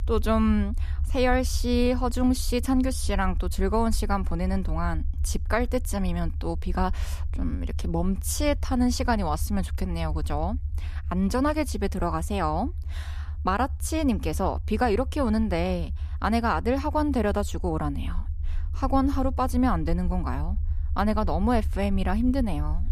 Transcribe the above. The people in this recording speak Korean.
또 좀, 세열 씨, 허중 씨, 찬규 씨랑 또 즐거운 시간 보내는 동안, 집갈 때쯤이면 또 비가 좀 이렇게 멈칫타는 시간이 왔으면 좋겠네요. 그죠? 안전하게 집에 들어가세요. 마라치님께서 비가 이렇게 오는데 아내가 아들 학원 데려다 주고 오라네요. 학원 하루 빠지면 안 되는 건가요? 아내가 너무 FM이라 힘드네요.